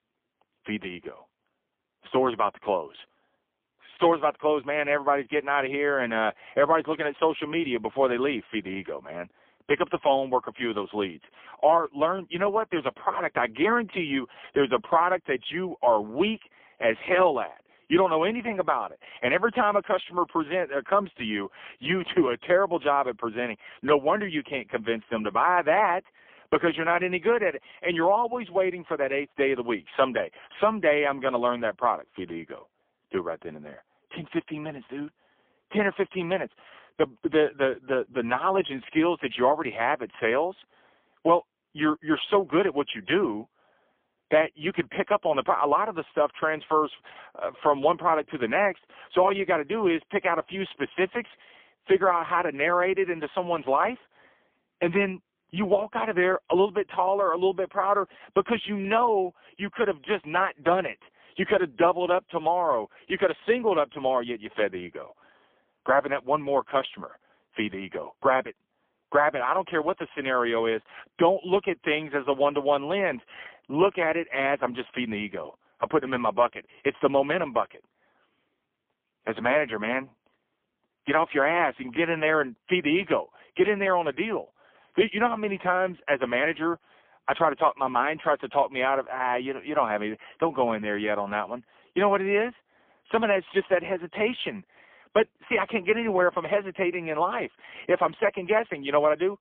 Feed the ego. The store's about to close. Store's about to close, man. Everybody's getting out of here and uh, everybody's looking at social media before they leave. Feed the ego, man. Pick up the phone, work a few of those leads. Or learn, you know what? There's a product, I guarantee you, there's a product that you are weak as hell at. You don't know anything about it. And every time a customer present, comes to you, you do a terrible job at presenting. No wonder you can't convince them to buy that because you're not any good at it. And you're always waiting for that eighth day of the week. Someday, someday I'm going to learn that product. Feed the ego. Do it right then and there. 10, 15 minutes, dude. Ten or fifteen minutes. The, the the the the knowledge and skills that you already have at sales. Well, you're you're so good at what you do that you can pick up on the pro- a lot of the stuff transfers uh, from one product to the next. So all you got to do is pick out a few specifics, figure out how to narrate it into someone's life, and then. You walk out of there a little bit taller, a little bit prouder, because you know you could have just not done it. You could have doubled up tomorrow. You could have singled up tomorrow, yet you fed the ego. Grabbing that one more customer, feed the ego. Grab it. Grab it. I don't care what the scenario is. Don't look at things as a one to one lens. Look at it as I'm just feeding the ego. I'm putting them in my bucket. It's the momentum bucket. As a manager, man, get off your ass and get in there and feed the ego. Get in there on a deal. You know how many times, as a manager, I try to talk. My mind tries to talk me out of ah. You you don't have any. Don't go in there yet on that one. You know what it is. Some of that's just that hesitation. But see, I can't get anywhere from hesitating in life. If I'm second guessing, you know what I do?